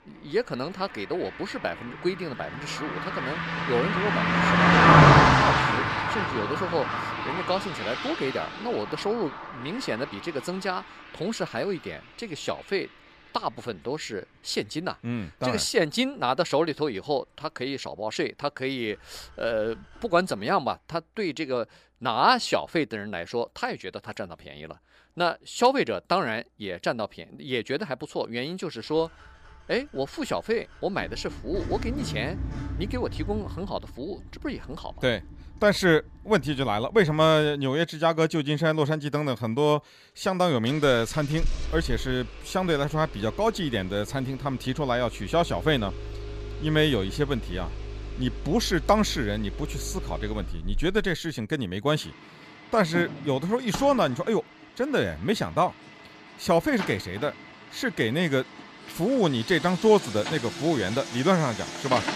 ，也可能他给的我不是百分之规定的百分之十五，他可能有人给我百分之十八，有人给我百分之二十，甚至有的时候人家高兴起来多给点儿，那我的收入明显的比这个增加。同时还有一点，这个小费。大部分都是现金呐、啊，嗯，这个现金拿到手里头以后，他可以少报税，他可以，呃，不管怎么样吧，他对这个拿小费的人来说，他也觉得他占到便宜了。那消费者当然也占到便宜，也觉得还不错。原因就是说，哎，我付小费，我买的是服务，我给你钱。你给我提供很好的服务，这不是也很好吗？对，但是问题就来了，为什么纽约、芝加哥、旧金山、洛杉矶等等很多相当有名的餐厅，而且是相对来说还比较高级一点的餐厅，他们提出来要取消小费呢？因为有一些问题啊，你不是当事人，你不去思考这个问题，你觉得这事情跟你没关系。但是有的时候一说呢，你说：“哎呦，真的耶，没想到，小费是给谁的？是给那个？”服务你这张桌子的那个服务员的，理论上讲是吧